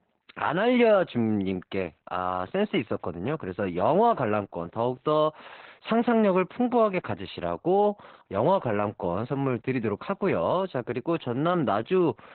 안 알려줌님께, 아, 센스 있었거든요. 그래서 영화 관람권, 더욱더 상상력을 풍부하게 가지시라고 영화 관람권 선물 드리도록 하고요. 자, 그리고 전남